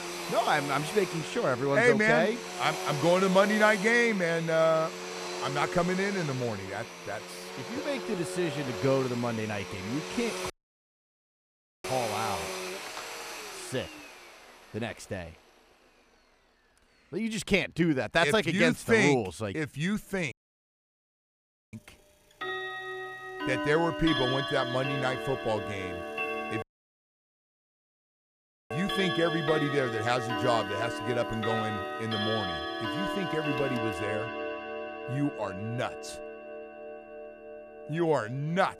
No, I'm I'm just making sure everyone's hey, okay. Hey, I'm, I'm going to the Monday night game, and. uh I'm not coming in in the morning. That that's If you that, make the decision to go to the Monday night game, you can't call out sick the next day. You just can't do that. That's like against think, the rules. Like If you think that there were people who went to that Monday night football game, if you think everybody there that has a job that has to get up and go in in the morning. If you think everybody was there, you are nuts you are